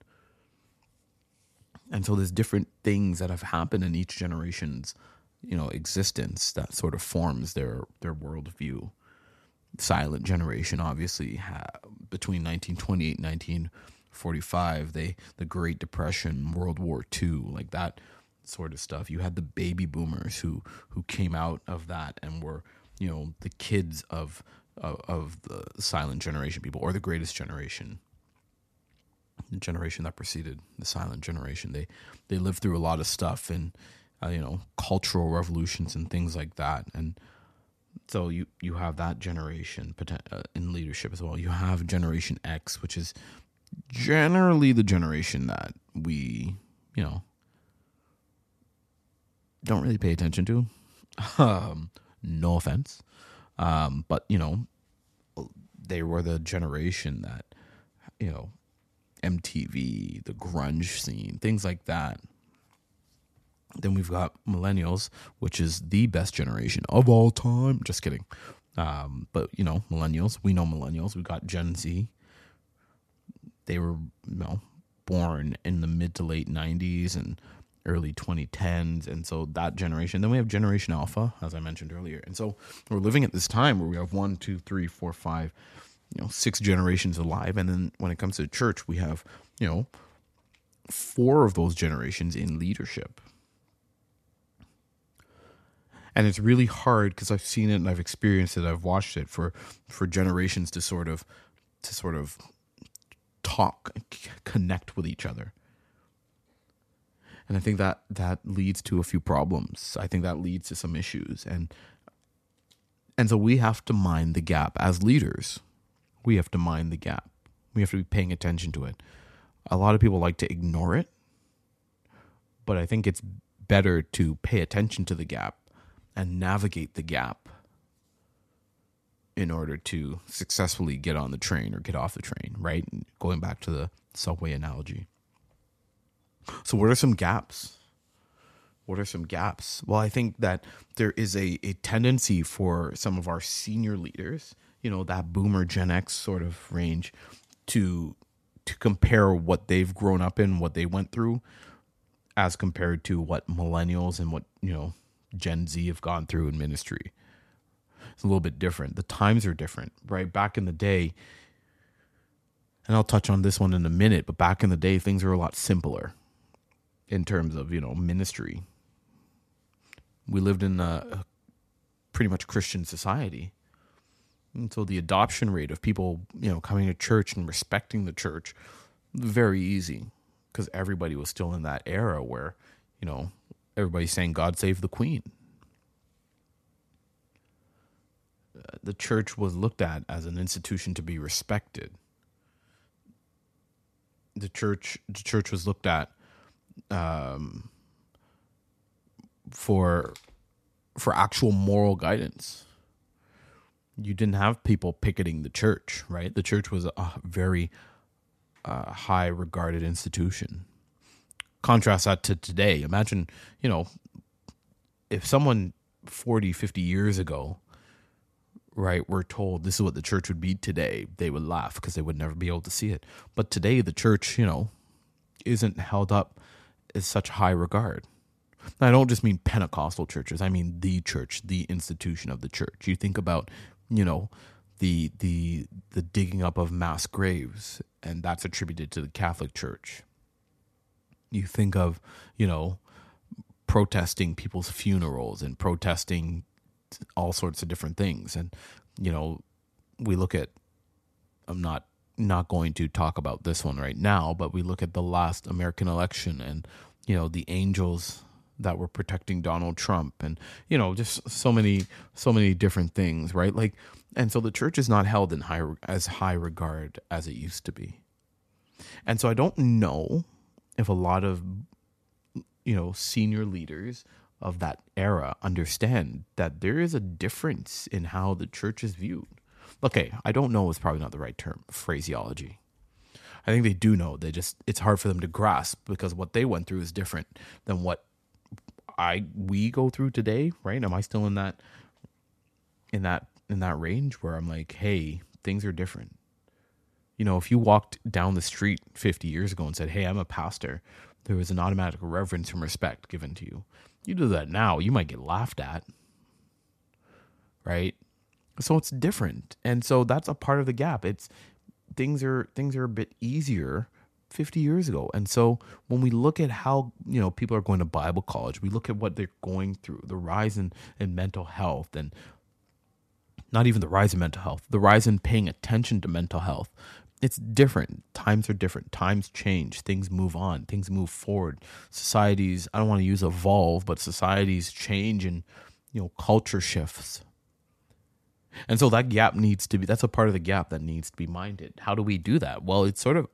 and so there's different things that have happened in each generation's, you know, existence that sort of forms their their worldview. Silent generation, obviously, have, between 1928 and 1945, they the Great Depression, World War II, like that sort of stuff. You had the baby boomers who who came out of that and were, you know, the kids of, of of the silent generation people or the greatest generation. The generation that preceded the silent generation. They they lived through a lot of stuff and uh, you know, cultural revolutions and things like that. And so you you have that generation in leadership as well. You have generation X, which is generally the generation that we, you know, don't really pay attention to. Um, no offense. Um, but, you know, they were the generation that, you know, MTV, the grunge scene, things like that. Then we've got millennials, which is the best generation of all time. Just kidding. Um, but, you know, millennials, we know millennials. We've got Gen Z. They were, you know, born in the mid to late 90s and Early 2010s, and so that generation then we have generation Alpha, as I mentioned earlier. and so we're living at this time where we have one, two, three, four, five, you know six generations alive. and then when it comes to the church, we have you know four of those generations in leadership. And it's really hard because I've seen it and I've experienced it, I've watched it for for generations to sort of to sort of talk, connect with each other and i think that, that leads to a few problems i think that leads to some issues and and so we have to mind the gap as leaders we have to mind the gap we have to be paying attention to it a lot of people like to ignore it but i think it's better to pay attention to the gap and navigate the gap in order to successfully get on the train or get off the train right and going back to the subway analogy so, what are some gaps? What are some gaps? Well, I think that there is a, a tendency for some of our senior leaders, you know, that Boomer Gen X sort of range, to to compare what they've grown up in, what they went through, as compared to what Millennials and what you know Gen Z have gone through in ministry. It's a little bit different. The times are different, right? Back in the day, and I'll touch on this one in a minute. But back in the day, things were a lot simpler. In terms of, you know, ministry. We lived in a pretty much Christian society. And so the adoption rate of people, you know, coming to church and respecting the church, very easy. Because everybody was still in that era where, you know, everybody's saying, God save the queen. The church was looked at as an institution to be respected. The church the church was looked at um. For, for actual moral guidance, you didn't have people picketing the church, right? The church was a very uh, high regarded institution. Contrast that to today. Imagine, you know, if someone 40, 50 years ago, right, were told this is what the church would be today, they would laugh because they would never be able to see it. But today, the church, you know, isn't held up is such high regard. Now, I don't just mean pentecostal churches, I mean the church, the institution of the church. You think about, you know, the the the digging up of mass graves and that's attributed to the Catholic Church. You think of, you know, protesting people's funerals and protesting all sorts of different things and you know, we look at I'm not not going to talk about this one right now, but we look at the last American election and, you know, the angels that were protecting Donald Trump and, you know, just so many, so many different things, right? Like, and so the church is not held in high as high regard as it used to be. And so I don't know if a lot of, you know, senior leaders of that era understand that there is a difference in how the church is viewed okay i don't know it's probably not the right term phraseology i think they do know they just it's hard for them to grasp because what they went through is different than what i we go through today right am i still in that in that in that range where i'm like hey things are different you know if you walked down the street 50 years ago and said hey i'm a pastor there was an automatic reverence and respect given to you you do that now you might get laughed at right so it's different. And so that's a part of the gap. It's things are, things are a bit easier 50 years ago. And so when we look at how, you know, people are going to Bible college, we look at what they're going through, the rise in, in mental health and not even the rise in mental health, the rise in paying attention to mental health. It's different. Times are different. Times change. Things move on. Things move forward. Societies, I don't want to use evolve, but societies change and, you know, culture shifts. And so that gap needs to be that's a part of the gap that needs to be minded. How do we do that? Well, it's sort of